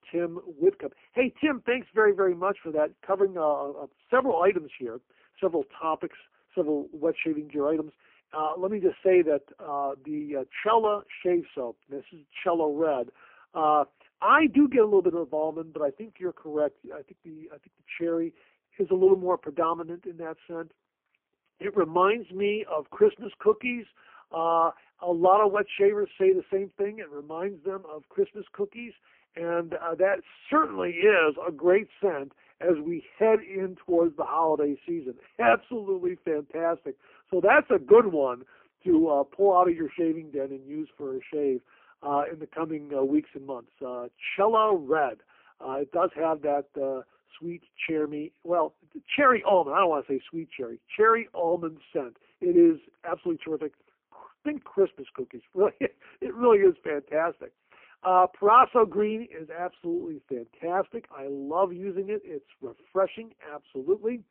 Tim Whitcup. Hey, Tim, thanks very, very much for that. Covering uh, of several items here, several topics, several wet shaving gear items. Uh, let me just say that uh, the uh, Cella shave soap. This is Cello Red. Uh, I do get a little bit of almond, but I think you're correct. I think the I think the cherry is a little more predominant in that scent. It reminds me of Christmas cookies. Uh a lot of wet shavers say the same thing. It reminds them of Christmas cookies, and uh, that certainly is a great scent as we head in towards the holiday season. Absolutely fantastic! So that's a good one to uh, pull out of your shaving den and use for a shave uh, in the coming uh, weeks and months. Uh, Cella Red. Uh, it does have that uh, sweet cherry. Well, cherry almond. I don't want to say sweet cherry. Cherry almond scent. It is absolutely terrific. I think christmas cookies really it really is fantastic uh prasso green is absolutely fantastic i love using it it's refreshing absolutely